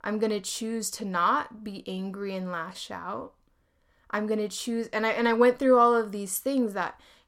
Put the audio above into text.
I'm gonna choose to not be angry and lash out. I'm gonna choose, and I, and I went through all of these things that,